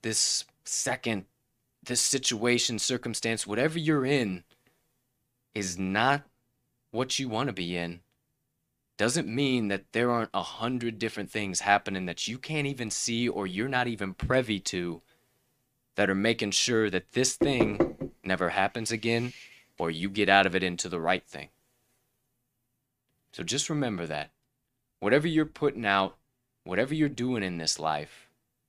this second this situation circumstance whatever you're in is not what you want to be in doesn't mean that there aren't a hundred different things happening that you can't even see or you're not even privy to that are making sure that this thing never happens again or you get out of it into the right thing. So just remember that whatever you're putting out, whatever you're doing in this life